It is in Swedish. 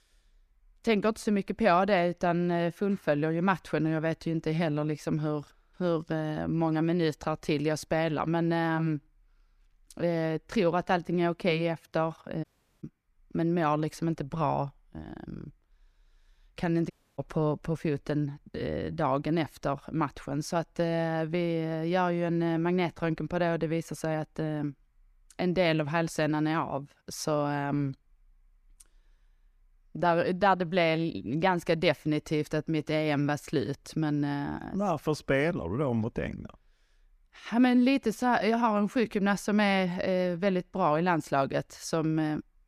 Tänker inte så mycket på det utan fullföljer ju matchen och jag vet ju inte heller liksom hur, hur många minuter till jag spelar men äm, ä, tror att allting är okej okay efter, äm, men mår liksom inte bra. Äm, kan inte gå på, på foten ä, dagen efter matchen så att ä, vi gör ju en magnetröntgen på det och det visar sig att ä, en del av hälsan är av så äm, där, där det blev ganska definitivt att mitt EM var slut. Men, äh, Varför spelar du då mot England? Ja, men lite så här. Jag har en sjukgymnast som är äh, väldigt bra i landslaget, som